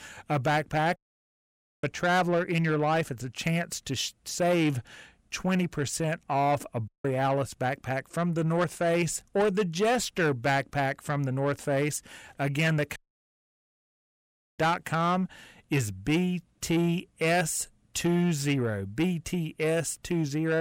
a backpack, have a traveler in your life, it's a Chance to sh- save 20% off a Borealis backpack from the North Face or the Jester backpack from the North Face. Again, the code jessebrowns.com is BTS20. BTS20.